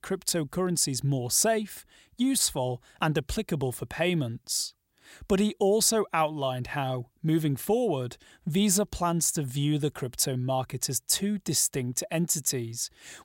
cryptocurrencies more safe, useful, and applicable for payments. But he also outlined how, moving forward, Visa plans to view the crypto market as two distinct entities,